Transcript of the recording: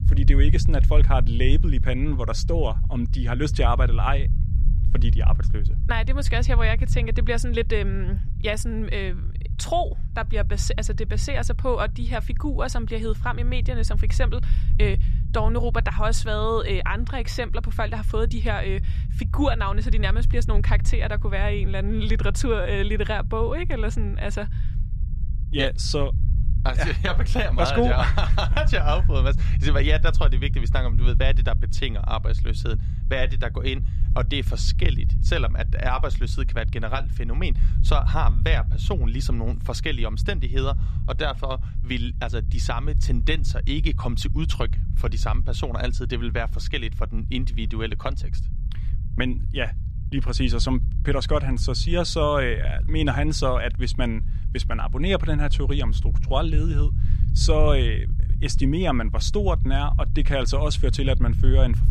Fordi det er jo ikke sådan, at folk har et label i panden, hvor der står, om de har lyst til at arbejde eller ej fordi de er arbejdsløse. Nej, det er måske også her, hvor jeg kan tænke, at det bliver sådan lidt, øh, ja, sådan øh, tro, der bliver baseret, altså det baserer sig på, og de her figurer, som bliver hævet frem i medierne, som for eksempel øh, der har også været øh, andre eksempler på folk, der har fået de her øh, figurnavne, så de nærmest bliver sådan nogle karakterer, der kunne være i en eller anden litteratur, øh, litterær bog, ikke? Eller sådan, altså... Yeah, ja, så... Altså, jeg beklager meget, Værsgo. at jeg har afbrudt mig. Ja, der tror jeg, det er vigtigt, at vi snakker om, du ved, hvad er det, der betinger arbejdsløsheden? Hvad er det, der går ind? Og det er forskelligt. Selvom at arbejdsløshed kan være et generelt fænomen, så har hver person ligesom nogle forskellige omstændigheder, og derfor vil altså de samme tendenser ikke komme til udtryk for de samme personer altid. Det vil være forskelligt for den individuelle kontekst. Men, ja... Lige præcis, og som Peter Scott han så siger, så øh, mener han så, at hvis man, hvis man abonnerer på den her teori om strukturel ledighed, så øh, estimerer man, hvor stor den er, og det kan altså også føre til, at man fører en